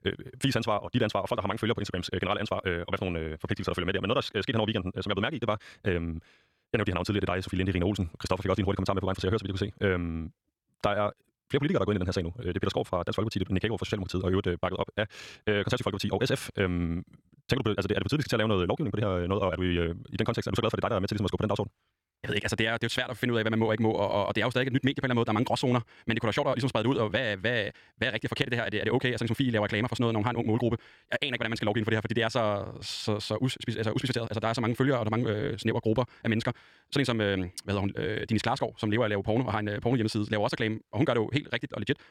øh, FIS-ansvar og dit ansvar, og folk, der har mange følgere på Instagrams øh, generelle ansvar, øh, og hvad for nogle øh, forpligtelser, der følger med der. Men noget, der er sk- øh, sket her over weekenden, øh, som jeg er blevet mærke i, det var... Øh, jeg nævnte de her navne tidligere. Det er dig, Sofie Linde, Irina Olsen, Kristoffer fik også lige en hurtig kommentar med på vejen fra Se og høre så vi det kunne se. Øh, der er flere politikere, der er gået ind i den her sag nu. Det er Peter Skov fra Dansk Folkeparti, det er Nick Hækkerup fra Socialdemokratiet, og i øvrigt bakket op af Konservativ Folkeparti og SF. Øhm, tænker du på, altså er det på tide, at vi skal til at lave noget lovgivning på det her noget, og er du i, i den kontekst, er du så glad for, at det er dig, der er med til ligesom at skubbe på den dagsorden? Jeg ved ikke, altså det er jo det er svært at finde ud af, hvad man må og ikke må, og, og, og det er jo stadig et nyt medie på en eller anden måde. Der er mange gråzoner, men det kunne da være sjovt at ligesom sprede det ud, og hvad, hvad hvad er rigtigt og forkert i det her? Er det, er det okay, at sådan en som laver reklamer for sådan noget, når hun har en ung målgruppe? Jeg aner ikke, hvordan man skal logge ind for det her, fordi det er så så, så uspec- altså, altså, der er så mange følgere, og der er mange øh, snævre grupper af mennesker. Sådan en som øh, hvad hedder hun? Øh, Dinis Klarskov, som lever at laver porno, og har en øh, porno hjemmeside, laver også reklame, og hun gør det jo helt rigtigt og legit,